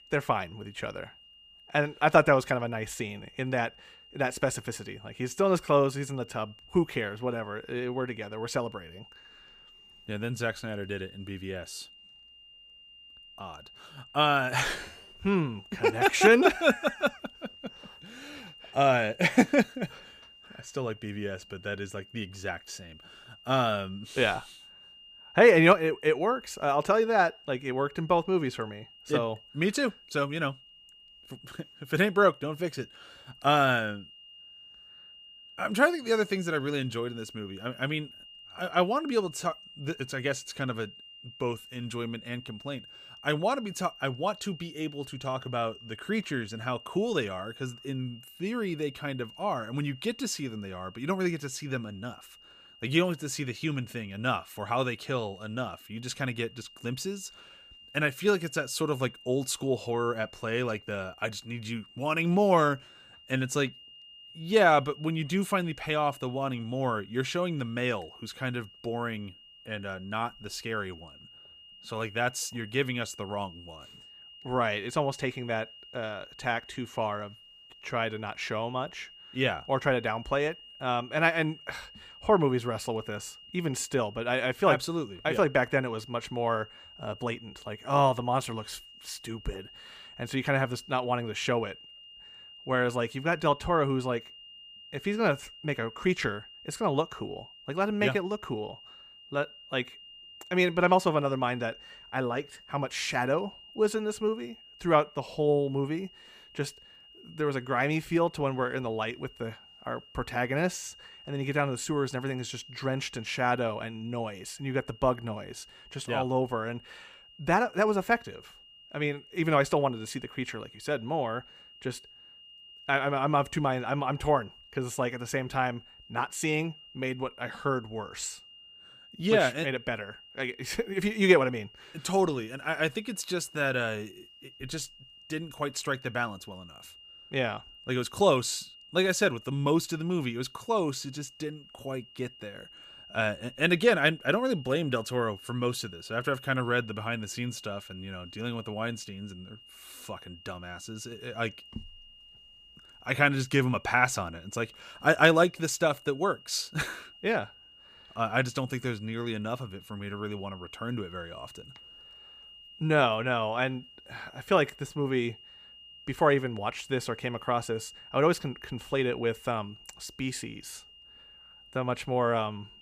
they're fine with each other. And I thought that was kind of a nice scene in that in that specificity. Like he's still in his clothes, he's in the tub. Who cares? Whatever. We're together. We're celebrating. Yeah. Then Zack Snyder did it in BVS. Odd. Uh Hmm. Connection. uh. I still like BVS, but that is like the exact same. Um Yeah. Hey, and you know it it works. I'll tell you that. Like it worked in both movies for me. So. It, me too. So you know. If it ain't broke, don't fix it. Um, I'm trying to think the other things that I really enjoyed in this movie. I I mean, I I want to be able to talk. It's I guess it's kind of a both enjoyment and complaint. I want to be talk. I want to be able to talk about the creatures and how cool they are because in theory they kind of are. And when you get to see them, they are. But you don't really get to see them enough. Like you don't get to see the human thing enough or how they kill enough. You just kind of get just glimpses. And I feel like it's that sort of like old school horror at play, like the I just need you wanting more. And it's like, yeah, but when you do finally pay off the wanting more, you're showing the male who's kind of boring and uh, not the scary one. So, like, that's you're giving us the wrong one. Right. It's almost taking that uh, attack too far of to try to not show much. Yeah. Or try to downplay it. And I and horror movies wrestle with this even still, but I I feel absolutely. I feel like back then it was much more uh, blatant. Like oh, the monster looks stupid, and so you kind of have this not wanting to show it. Whereas like you've got Del Toro who's like, if he's gonna make a creature, it's gonna look cool. Like let him make it look cool. Let like, I mean, but I'm also of another mind that I liked how much shadow was in this movie throughout the whole movie. Just there was a grimy feel to when we're in the light with the. Our protagonists, and then you get down to the sewers, and everything is just drenched in shadow and noise, and you got the bug noise just yeah. all over, and that that was effective. I mean, even though I still wanted to see the creature, like you said, more, just I, I'm, I'm, off to my, I'm I'm torn because it's like at the same time, not seeing made what I heard worse. Yeah, which made it better. if you, you get what I mean, totally. And I, I think it's just that uh, it just didn't quite strike the balance well enough. Yeah, like it was close like i said with the most of the movie it was close it just didn't quite get there uh, and, and again I, I don't really blame del toro for most of this after i've kind of read the behind the scenes stuff and you know dealing with the weinstein's and they're fucking dumbasses it, it, I, I kind of just give them a pass on it it's like i, I like the stuff that works yeah uh, i just don't think there's nearly enough of it for me to really want to return to it very often no no and i feel like this movie before I even watched this or came across this, I would always con- conflate it with um, species, the much more um,